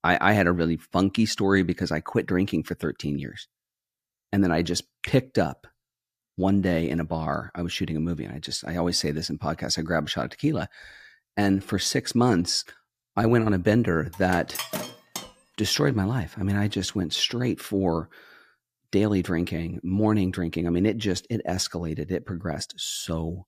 I, I had a really funky story because i quit drinking for 13 years and then i just picked up one day in a bar, I was shooting a movie. And I just, I always say this in podcasts, I grabbed a shot of tequila. And for six months, I went on a bender that destroyed my life. I mean, I just went straight for daily drinking, morning drinking. I mean, it just, it escalated, it progressed so